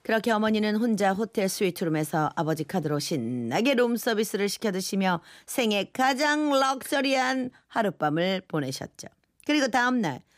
그렇게 어머니는 혼자 호텔 스위트룸에서 아버지 카드로 신나게 룸서비스를 시켜드시며 생애 가장 럭셔리한 하룻밤을 보내셨죠 그리고 다음날